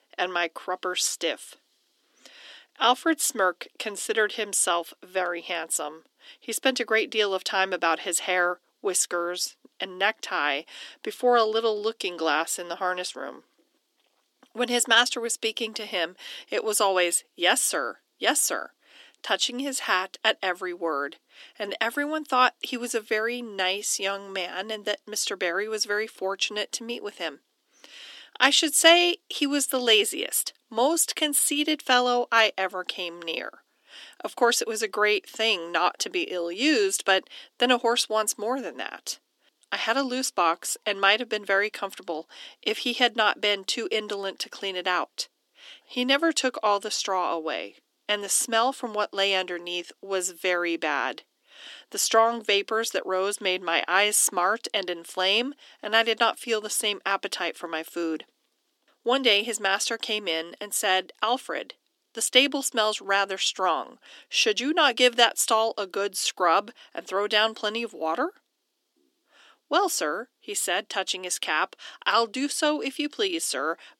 and my crupper stiff. Alfred Smirk considered himself very handsome. He spent a great deal of time about his hair, whiskers, and necktie before a little looking-glass in the harness-room. When his master was speaking to him, it was always, "Yes, sir," "Yes, sir," touching his hat at every word, and everyone thought he was a very nice young man and that Mr. Barry was very fortunate to meet with him. I should say he was the laziest, most conceited fellow I ever came near. Of course, it was a great thing not to be ill used, but then a horse wants more than that. I had a loose box and might have been very comfortable if he had not been too indolent to clean it out. He never took all the straw away, and the smell from what lay underneath was very bad. The strong vapors that rose made my eyes smart and inflame and I did not feel the same appetite for my food one day his master came in and said, Alfred, the stable smells rather strong. Should you not give that stall a good scrub and throw down plenty of water? Well, sir, he said, touching his cap, I'll do so if you please, sir,